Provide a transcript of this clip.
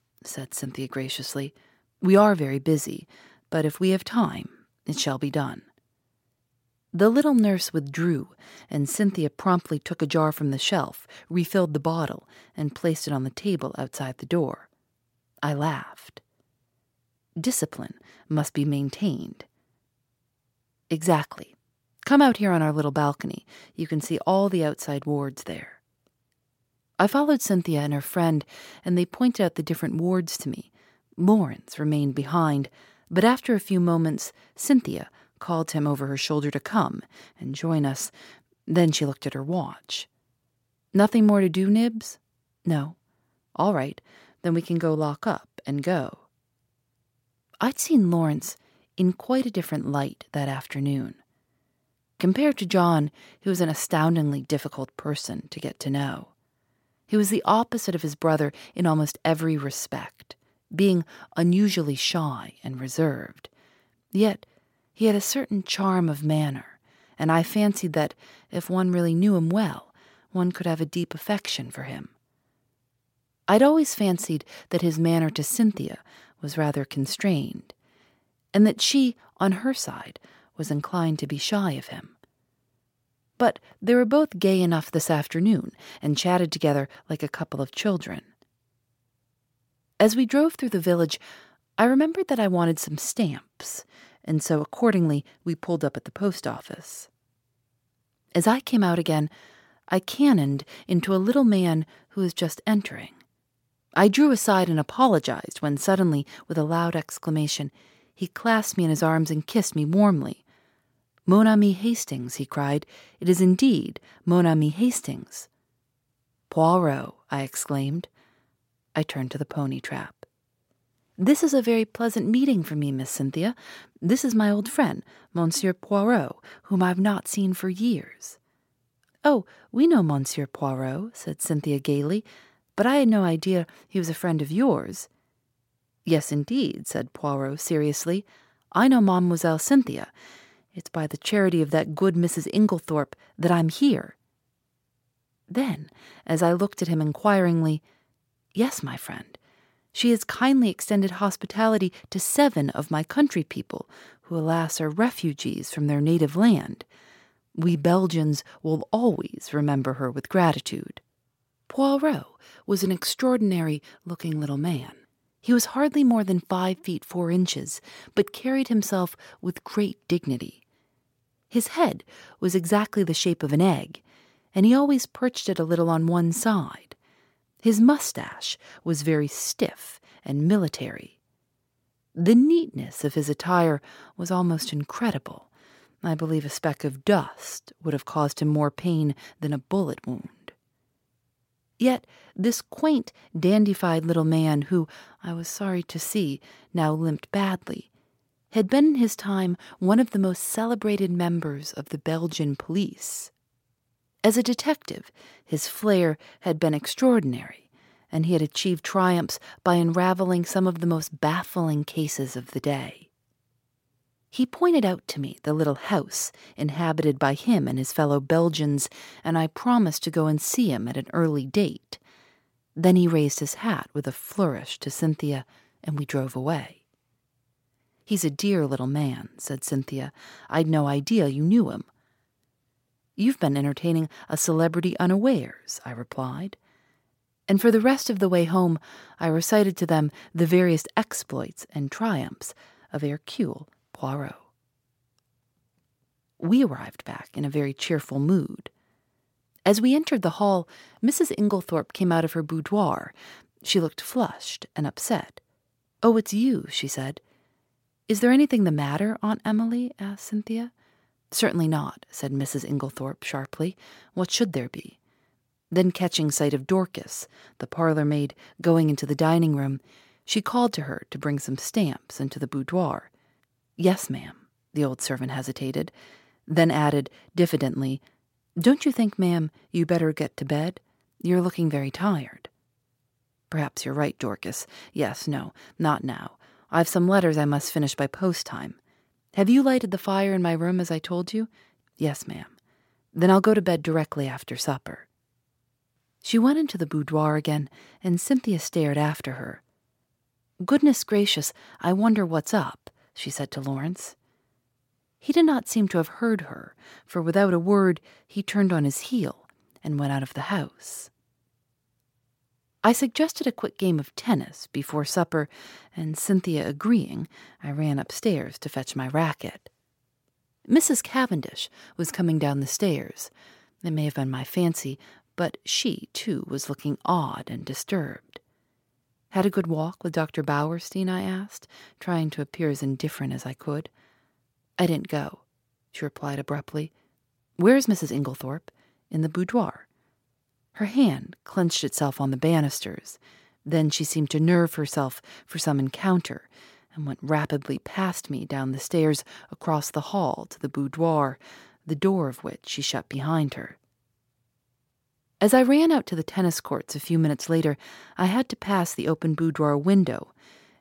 said Cynthia graciously, we are very busy, but if we have time, it shall be done. The little nurse withdrew, and Cynthia promptly took a jar from the shelf, refilled the bottle, and placed it on the table outside the door. I laughed. Discipline must be maintained. Exactly. Come out here on our little balcony. You can see all the outside wards there. I followed Cynthia and her friend, and they pointed out the different wards to me. Lawrence remained behind, but after a few moments, Cynthia, Called him over her shoulder to come and join us. Then she looked at her watch. Nothing more to do, Nibs? No. All right, then we can go lock up and go. I'd seen Lawrence in quite a different light that afternoon. Compared to John, he was an astoundingly difficult person to get to know. He was the opposite of his brother in almost every respect, being unusually shy and reserved. Yet, he had a certain charm of manner, and I fancied that if one really knew him well, one could have a deep affection for him. I'd always fancied that his manner to Cynthia was rather constrained, and that she, on her side, was inclined to be shy of him. But they were both gay enough this afternoon, and chatted together like a couple of children. As we drove through the village, I remembered that I wanted some stamps. And so, accordingly, we pulled up at the post office. As I came out again, I cannoned into a little man who was just entering. I drew aside and apologized, when suddenly, with a loud exclamation, he clasped me in his arms and kissed me warmly. Mon ami Hastings, he cried. It is indeed Mon ami Hastings. Poirot, I exclaimed. I turned to the pony trap. This is a very pleasant meeting for me, Miss Cynthia. This is my old friend, Monsieur Poirot, whom I have not seen for years. Oh, we know Monsieur Poirot, said Cynthia gaily, but I had no idea he was a friend of yours. Yes, indeed, said Poirot, seriously. I know Mademoiselle Cynthia. It's by the charity of that good Mrs. Inglethorpe that I'm here. Then, as I looked at him inquiringly, Yes, my friend she has kindly extended hospitality to seven of my country people who alas are refugees from their native land we belgians will always remember her with gratitude. poirot was an extraordinary looking little man he was hardly more than five feet four inches but carried himself with great dignity his head was exactly the shape of an egg and he always perched it a little on one side. His mustache was very stiff and military. The neatness of his attire was almost incredible. I believe a speck of dust would have caused him more pain than a bullet wound. Yet this quaint, dandified little man, who I was sorry to see now limped badly, had been in his time one of the most celebrated members of the Belgian police. As a detective, his flair had been extraordinary, and he had achieved triumphs by unraveling some of the most baffling cases of the day. He pointed out to me the little house inhabited by him and his fellow Belgians, and I promised to go and see him at an early date. Then he raised his hat with a flourish to Cynthia, and we drove away. He's a dear little man, said Cynthia. I'd no idea you knew him. You've been entertaining a celebrity unawares, I replied. And for the rest of the way home, I recited to them the various exploits and triumphs of Hercule Poirot. We arrived back in a very cheerful mood. As we entered the hall, Mrs. Inglethorpe came out of her boudoir. She looked flushed and upset. Oh, it's you, she said. Is there anything the matter, Aunt Emily? asked Cynthia. Certainly not, said Mrs. Inglethorpe sharply. What should there be? Then, catching sight of Dorcas, the parlor maid, going into the dining room, she called to her to bring some stamps into the boudoir. Yes, ma'am, the old servant hesitated, then added diffidently, Don't you think, ma'am, you'd better get to bed? You're looking very tired. Perhaps you're right, Dorcas. Yes, no, not now. I've some letters I must finish by post time. Have you lighted the fire in my room as I told you? Yes, ma'am. Then I'll go to bed directly after supper. She went into the boudoir again, and Cynthia stared after her. "Goodness gracious, I wonder what's up," she said to Lawrence. He did not seem to have heard her, for without a word, he turned on his heel and went out of the house. I suggested a quick game of tennis before supper, and, Cynthia agreeing, I ran upstairs to fetch my racket. Mrs. Cavendish was coming down the stairs. It may have been my fancy, but she, too, was looking odd and disturbed. Had a good walk with Dr. Bowerstein, I asked, trying to appear as indifferent as I could. I didn't go, she replied abruptly. Where is Mrs. Inglethorpe? In the boudoir. Her hand clenched itself on the banisters. Then she seemed to nerve herself for some encounter and went rapidly past me down the stairs, across the hall to the boudoir, the door of which she shut behind her. As I ran out to the tennis courts a few minutes later, I had to pass the open boudoir window